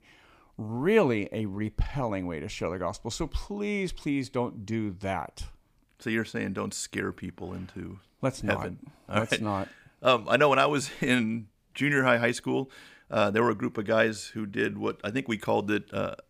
really a repelling way to share the gospel. So please, please don't do that. So you're saying don't scare people into. Let's not. Let's right. not. Um, I know when I was in junior high, high school, uh, there were a group of guys who did what I think we called it